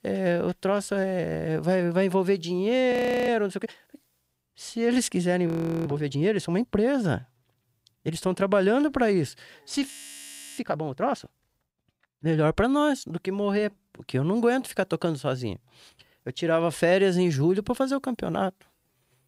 é, o troço é, vai, vai envolver dinheiro. Não sei o que. Se eles quiserem envolver dinheiro, eles são uma empresa, eles estão trabalhando para isso. Se ficar bom o troço melhor para nós do que morrer, porque eu não aguento ficar tocando sozinho. Eu tirava férias em julho para fazer o campeonato.